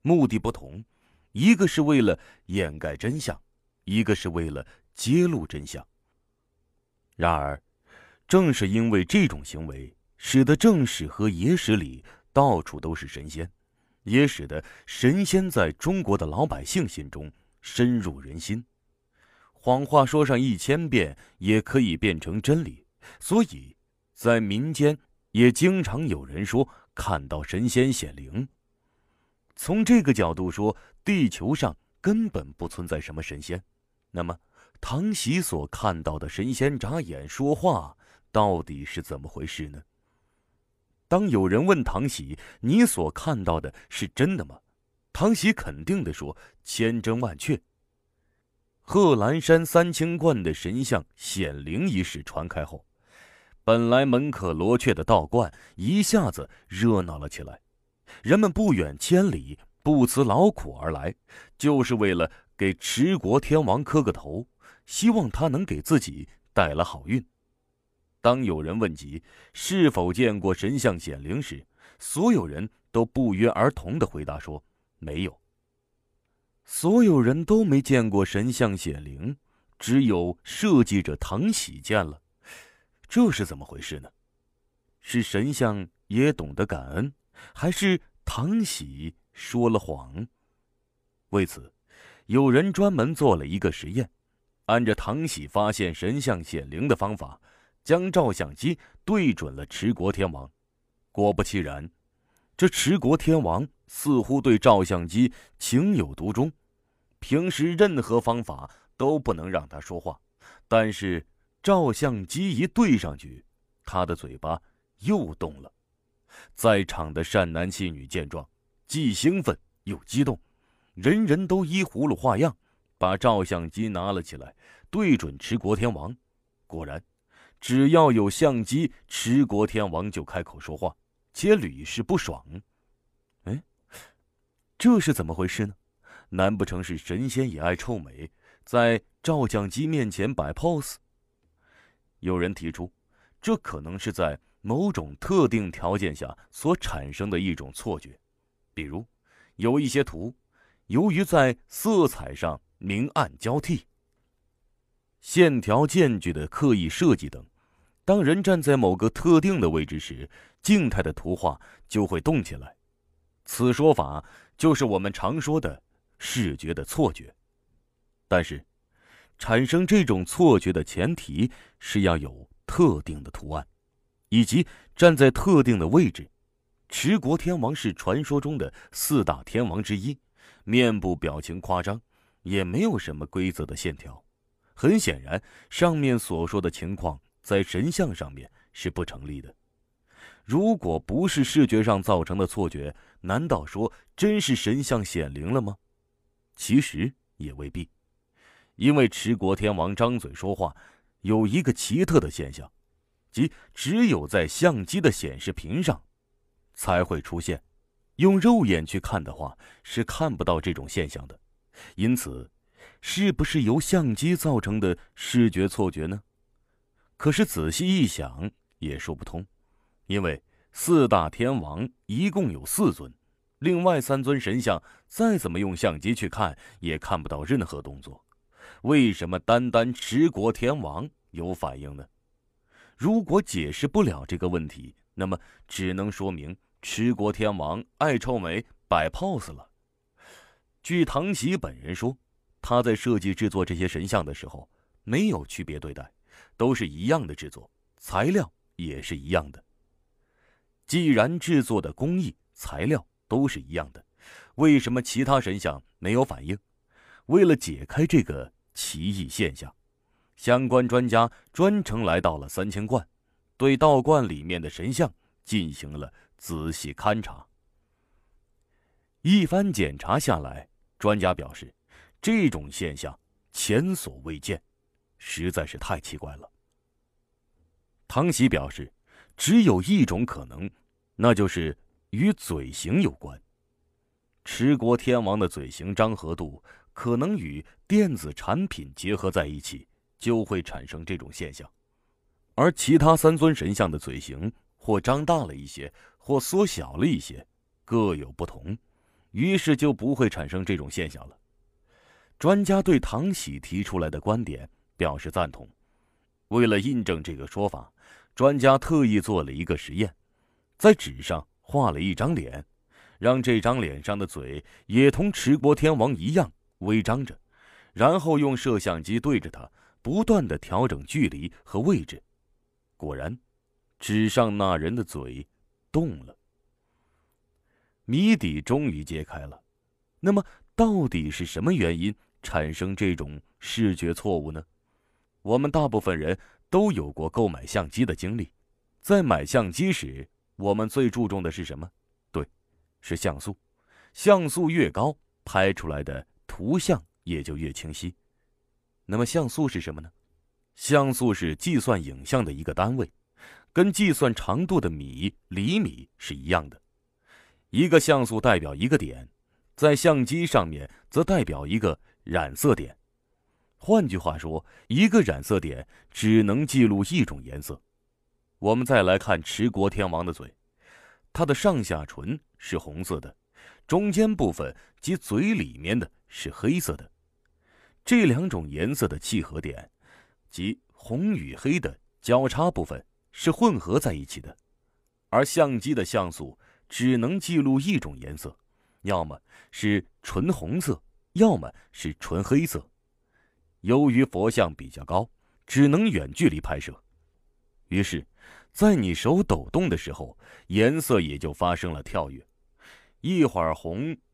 目的不同。一个是为了掩盖真相，一个是为了揭露真相。然而，正是因为这种行为，使得正史和野史里到处都是神仙，也使得神仙在中国的老百姓心中深入人心。谎话说上一千遍，也可以变成真理，所以，在民间也经常有人说看到神仙显灵。从这个角度说，地球上根本不存在什么神仙。那么，唐喜所看到的神仙眨,眨眼说话，到底是怎么回事呢？当有人问唐喜：“你所看到的是真的吗？”唐喜肯定的说：“千真万确。”贺兰山三清观的神像显灵一式传开后，本来门可罗雀的道观一下子热闹了起来，人们不远千里、不辞劳苦而来，就是为了给持国天王磕个头。希望他能给自己带来好运。当有人问及是否见过神像显灵时，所有人都不约而同地回答说：“没有。”所有人都没见过神像显灵，只有设计者唐喜见了。这是怎么回事呢？是神像也懂得感恩，还是唐喜说了谎？为此，有人专门做了一个实验。按着唐喜发现神像显灵的方法，将照相机对准了持国天王。果不其然，这持国天王似乎对照相机情有独钟。平时任何方法都不能让他说话，但是照相机一对上去，他的嘴巴又动了。在场的善男信女见状，既兴奋又激动，人人都依葫芦画样。把照相机拿了起来，对准持国天王。果然，只要有相机，持国天王就开口说话，且屡试不爽。哎，这是怎么回事呢？难不成是神仙也爱臭美，在照相机面前摆 pose？有人提出，这可能是在某种特定条件下所产生的一种错觉，比如，有一些图，由于在色彩上。明暗交替、线条间距的刻意设计等，当人站在某个特定的位置时，静态的图画就会动起来。此说法就是我们常说的视觉的错觉。但是，产生这种错觉的前提是要有特定的图案，以及站在特定的位置。持国天王是传说中的四大天王之一，面部表情夸张。也没有什么规则的线条。很显然，上面所说的情况在神像上面是不成立的。如果不是视觉上造成的错觉，难道说真是神像显灵了吗？其实也未必，因为持国天王张嘴说话有一个奇特的现象，即只有在相机的显示屏上才会出现，用肉眼去看的话是看不到这种现象的。因此，是不是由相机造成的视觉错觉呢？可是仔细一想，也说不通，因为四大天王一共有四尊，另外三尊神像再怎么用相机去看，也看不到任何动作。为什么单单持国天王有反应呢？如果解释不了这个问题，那么只能说明持国天王爱臭美、摆 pose 了。据唐奇本人说，他在设计制作这些神像的时候，没有区别对待，都是一样的制作，材料也是一样的。既然制作的工艺、材料都是一样的，为什么其他神像没有反应？为了解开这个奇异现象，相关专家专程来到了三千观，对道观里面的神像进行了仔细勘察。一番检查下来。专家表示，这种现象前所未见，实在是太奇怪了。唐喜表示，只有一种可能，那就是与嘴型有关。持国天王的嘴型张合度可能与电子产品结合在一起，就会产生这种现象。而其他三尊神像的嘴型或张大了一些，或缩小了一些，各有不同。于是就不会产生这种现象了。专家对唐喜提出来的观点表示赞同。为了印证这个说法，专家特意做了一个实验，在纸上画了一张脸，让这张脸上的嘴也同持国天王一样微张着，然后用摄像机对着它，不断地调整距离和位置。果然，纸上那人的嘴动了。谜底终于揭开了，那么到底是什么原因产生这种视觉错误呢？我们大部分人都有过购买相机的经历，在买相机时，我们最注重的是什么？对，是像素。像素越高，拍出来的图像也就越清晰。那么，像素是什么呢？像素是计算影像的一个单位，跟计算长度的米、厘米是一样的。一个像素代表一个点，在相机上面则代表一个染色点。换句话说，一个染色点只能记录一种颜色。我们再来看持国天王的嘴，他的上下唇是红色的，中间部分及嘴里面的是黑色的。这两种颜色的契合点，即红与黑的交叉部分是混合在一起的，而相机的像素。只能记录一种颜色，要么是纯红色，要么是纯黑色。由于佛像比较高，只能远距离拍摄，于是，在你手抖动的时候，颜色也就发生了跳跃，一会儿红